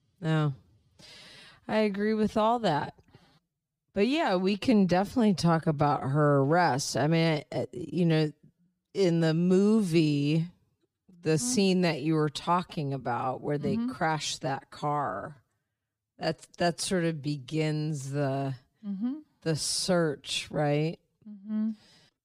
no i agree with all that but yeah we can definitely talk about her arrest i mean you know in the movie the mm-hmm. scene that you were talking about where mm-hmm. they crashed that car that's, that sort of begins the, mm-hmm. the search right Mm-hmm.